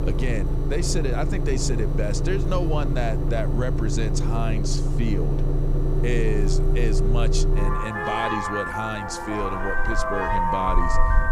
Again, they said it. I think they said it best. There's no one that that represents Heinz Field is as much and embodies what Heinz field and what Pittsburgh embodies